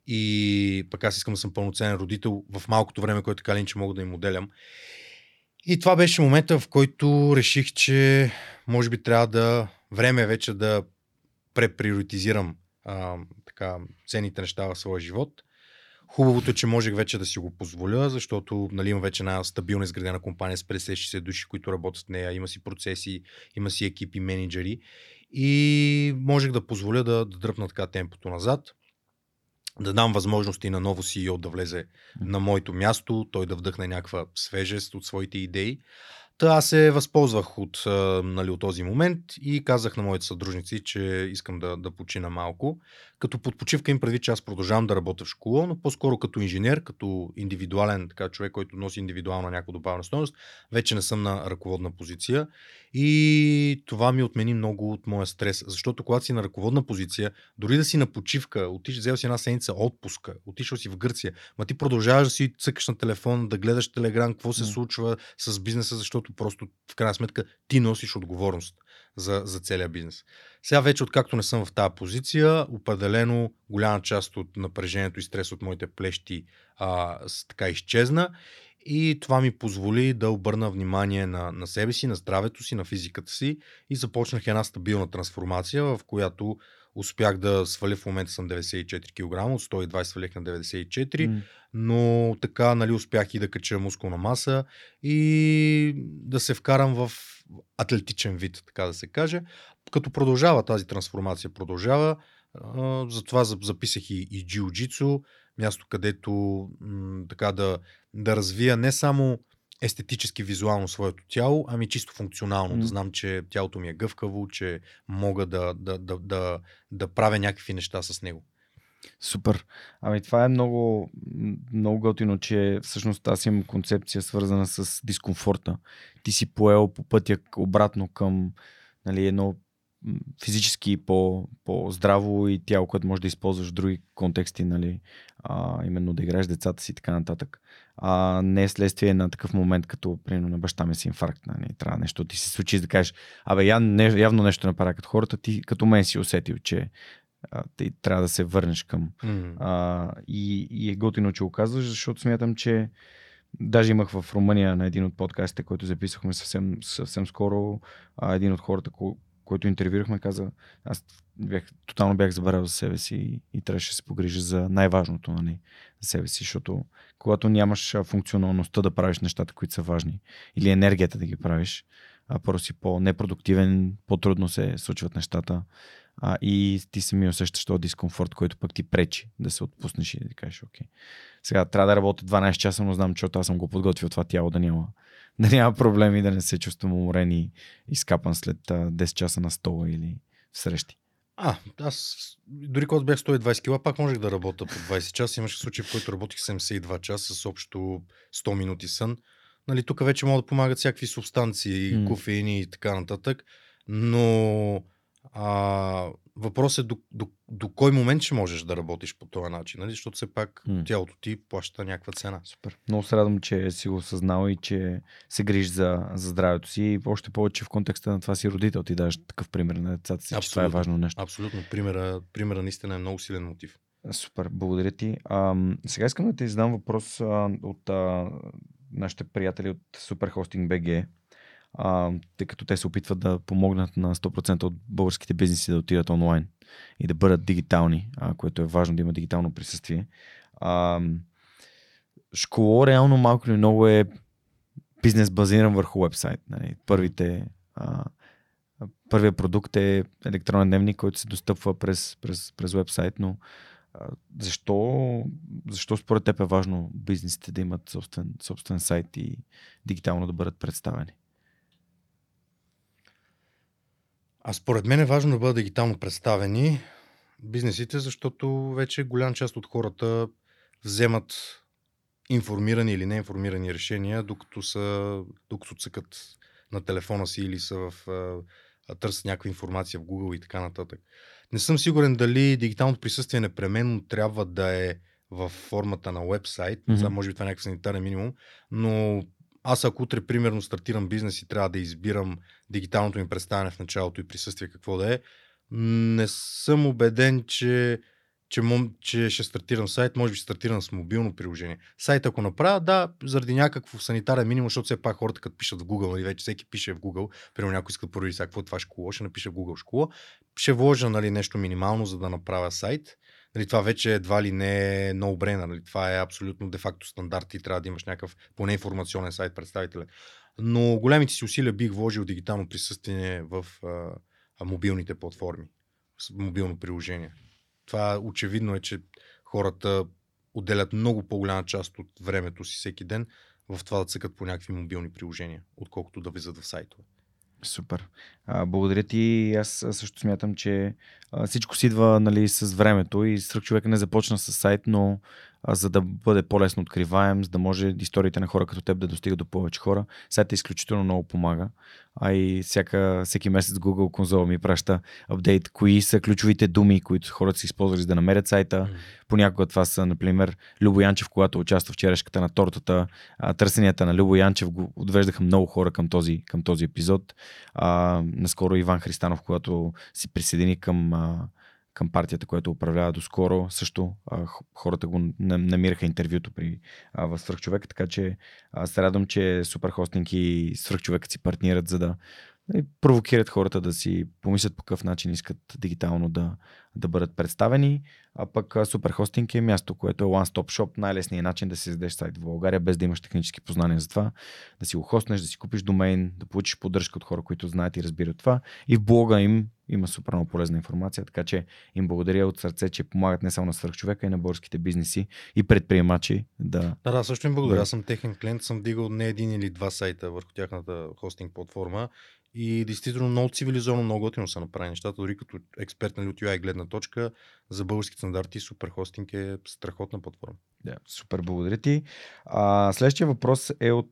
и пък аз искам да съм пълноценен родител в малкото време, което че мога да им отделям. И това беше момента, в който реших, че може би трябва да време вече да преприоритизирам а, така, цените неща в своя живот. Хубавото е, че можех вече да си го позволя, защото нали, има вече една стабилна изградена компания с 50-60 души, които работят в нея, има си процеси, има си екипи, менеджери и можех да позволя да, да дръпна така темпото назад, да дам възможности на ново CEO да влезе на моето място, той да вдъхне някаква свежест от своите идеи, Та аз се възползвах от, нали, от този момент и казах на моите съдружници, че искам да, да почина малко, като подпочивка им преди че аз продължавам да работя в школа, но по-скоро като инженер, като индивидуален така, човек, който носи индивидуална някаква добавна стойност, вече не съм на ръководна позиция. И това ми отмени много от моя стрес. Защото когато си на ръководна позиция, дори да си на почивка, отиш, взел си една седмица отпуска, отишъл си в Гърция, ма ти продължаваш да си цъкаш на телефон, да гледаш телеграм, какво се mm. случва с бизнеса, защото просто в крайна сметка ти носиш отговорност за, за целия бизнес. Сега вече, откакто не съм в тази позиция, определено голяма част от напрежението и стрес от моите плещи а, така изчезна и това ми позволи да обърна внимание на, на себе си, на здравето си, на физиката си и започнах една стабилна трансформация, в която успях да сваля в момента съм 94 кг, от 120 свалих на 94 mm-hmm. но така нали, успях и да кача мускулна маса и да се вкарам в Атлетичен вид така да се каже като продължава тази трансформация продължава за записах и и джиу джицу място където така да да развия не само естетически визуално своето тяло ами чисто функционално mm. да знам че тялото ми е гъвкаво че мога да да да да да правя някакви неща с него. Супер. Ами това е много, много готино, че всъщност тази имам концепция свързана с дискомфорта. Ти си поел по пътя обратно към нали, едно физически по, здраво и тяло, което може да използваш в други контексти, нали, а, именно да играеш децата си и така нататък. А не е следствие на такъв момент, като примерно на баща ми си инфаркт, нали, трябва нещо ти се случи да кажеш, абе, я, явно нещо направя като хората, ти като мен си усетил, че ти трябва да се върнеш към mm-hmm. а, и, и е готино, че го защото смятам, че даже имах в Румъния на един от подкастите, който записахме съвсем, съвсем скоро, а един от хората, който интервюрахме каза, аз бях тотално бях за себе си и трябваше да се погрижа за най-важното на за себе си, защото когато нямаш функционалността да правиш нещата, които са важни или енергията да ги правиш, а просто си по-непродуктивен, по-трудно се случват нещата а и ти самия усещаш този дискомфорт, който пък ти пречи да се отпуснеш и да ти кажеш окей. Сега трябва да работя 12 часа, но знам, че от аз съм го подготвил това тяло да няма, да няма проблеми, да не се чувствам уморен и изкапан след 10 часа на стола или в срещи. А, аз дори когато бях 120 кг, пак можех да работя по 20 часа, имаше случай в който работих 72 часа с общо 100 минути сън. Нали, тук вече могат да помагат всякакви субстанции, mm. кофеини и така нататък, но а, въпрос е до, до, до кой момент ще можеш да работиш по този начин, нали, защото все пак mm. тялото ти плаща някаква цена. Супер. Много се радвам, че си го съзнал и че се грижи за, за здравето си и още повече в контекста на това си родител ти даваш такъв пример на децата си, Абсолютно. че това е важно нещо. Абсолютно, примера, наистина е много силен мотив. Супер, благодаря ти. А, сега искам да ти задам въпрос а, от... А, Нашите приятели от Superhosting BG, тъй като те се опитват да помогнат на 100% от българските бизнеси да отидат онлайн и да бъдат дигитални, а, което е важно да има дигитално присъствие. Школа реално малко и много е бизнес базиран върху веб-сайт. Нали? Първите, а, първият продукт е електронен дневник, който се достъпва през, през, през, през веб-сайт, но. Защо, защо според теб е важно бизнесите да имат собствен, собствен, сайт и дигитално да бъдат представени? А според мен е важно да бъдат дигитално представени бизнесите, защото вече голям част от хората вземат информирани или неинформирани решения, докато са, докато са на телефона си или са в търсят някаква информация в Google и така нататък. Не съм сигурен дали дигиталното присъствие непременно трябва да е в формата на уебсайт. сайт mm-hmm. За, може би това е някакъв санитарен минимум, но аз ако утре примерно стартирам бизнес и трябва да избирам дигиталното ми представяне в началото и присъствие какво да е, не съм убеден, че че, мом, че ще стартирам сайт, може би ще стартирам с мобилно приложение. Сайт ако направя, да, заради някакво санитарен минимум, защото все пак хората, като пишат в Google, нали, вече всеки пише в Google, примерно някой иска да провери сега какво това школа, ще напише в Google школа, ще вложа нали, нещо минимално, за да направя сайт. Нали, това вече едва ли не е ноу нали, това е абсолютно де-факто стандарт и трябва да имаш някакъв поне информационен сайт представителен. Но големите си усилия бих вложил дигитално присъствие в а, а, мобилните платформи, с мобилно приложение. Това очевидно е, че хората отделят много по-голяма част от времето си всеки ден в това да цъкат по някакви мобилни приложения, отколкото да влизат в сайта. Супер. Благодаря ти. Аз също смятам, че всичко си идва нали, с времето и срък човека не започна с сайт, но за да бъде по-лесно откриваем, за да може историите на хора като теб да достигат до повече хора. Сайта изключително много помага. А и всяка, всеки месец Google конзола ми праща апдейт, кои са ключовите думи, които хората са използвали за да намерят сайта. Mm-hmm. Понякога това са например Любо Янчев, когато участва в черешката на тортата. Търсенията на Любо Янчев го отвеждаха много хора към този, към този епизод. А, наскоро Иван Христанов, когато си присъедини към към партията, която управлява доскоро. Също хората го намираха интервюто при Свърхчовека, така че а, радвам, че Супер и Свърхчовека си партнират, за да и провокират хората да си помислят по какъв начин искат дигитално да, да бъдат представени. А пък Супер Хостинг е място, което е One Stop Shop, най-лесният начин да си сайт в България, без да имаш технически познания за това, да си го хостнеш, да си купиш домейн, да получиш поддръжка от хора, които знаят и разбират това. И в блога им има супер много полезна информация, така че им благодаря от сърце, че помагат не само на свърхчовека и на борските бизнеси и предприемачи да... Да, да също им благодаря. Аз да. съм техен клиент, съм вдигал не един или два сайта върху тяхната хостинг платформа и действително много цивилизовано, много от са направили нещата, дори като експерт на Ui гледна точка. За български стандарти, супер хостинг е страхотна платформа. Yeah, супер, благодаря ти. А, следващия въпрос е от